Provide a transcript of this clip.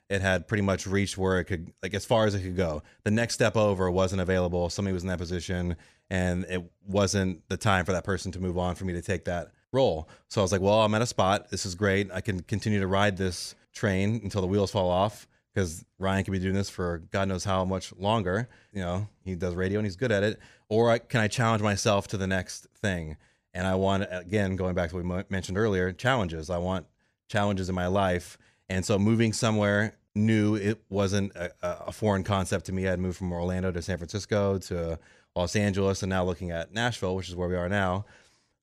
it had pretty much reached where it could, like as far as it could go. The next step over wasn't available. Somebody was in that position and it wasn't the time for that person to move on for me to take that role. So I was like, well, I'm at a spot. This is great. I can continue to ride this train until the wheels fall off because Ryan could be doing this for God knows how much longer. You know, he does radio and he's good at it. Or I, can I challenge myself to the next thing? And I want, again, going back to what we mentioned earlier, challenges. I want challenges in my life and so moving somewhere new it wasn't a, a foreign concept to me i had moved from orlando to san francisco to los angeles and now looking at nashville which is where we are now